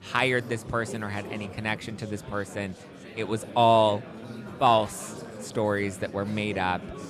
hired this person or had any connection to this person it was all false stories that were made up